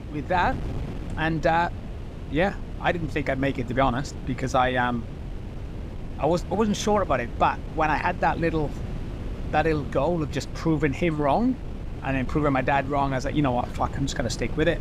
with that and uh yeah i didn't think i'd make it to be honest because i um i was i wasn't sure about it but when i had that little that little goal of just proving him wrong and then proving my dad wrong i was like you know what fuck i'm just going to stick with it